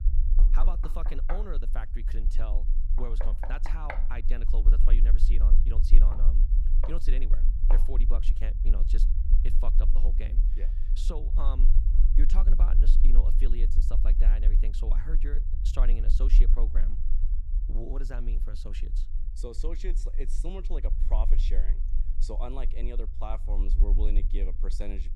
how about the fucking owner of the factory couldn't tell where it was coming from? that's how identical it was that's why you never see it on you don't see it on um, you don't see it anywhere. they're 40 bucks you can't you know it's just it fucked up the whole game yeah so um, you're talking about you know affiliates and stuff like that and everything so i heard you're starting an associate program what does that mean for associates so associates it's similar to like a profit sharing so unlike any other platforms we're willing to give a percentage